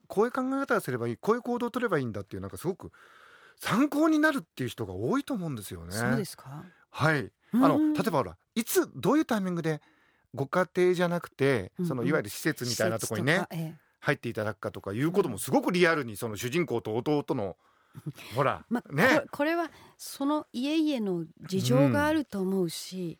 こういう考え方をすればいいこういう行動を取ればいいんだっていうなんかすごく例えばほらいつどういうタイミングでご家庭じゃなくてそのいわゆる施設みたいなところにね、うんえー、入っていただくかとかいうこともすごくリアルにその主人公と弟のほら 、まあね、これはその家々の事情があると思うし